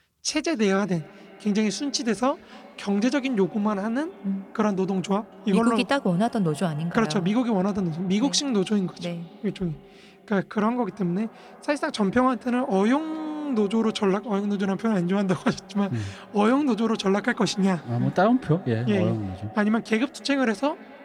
체제 내야된 굉장히 순치돼서. 경제적인 요구만 하는 그런 노동조합 이걸로 미국이 딱 원하던 노조 아닌가요? 그렇죠. 미국이 원하던 노조, 미국식 네. 노조인 거죠. 이 네. 그러니까 그런 거기 때문에 사실상 전평한테는 어용 노조로 전락, 어용 노조라는 표현 안 좋아한다고 하셨지만 음. 어용 노조로 전락할 것이냐? 아뭐 따운 표예 네. 어용 노조. 아니면 계급투쟁을 해서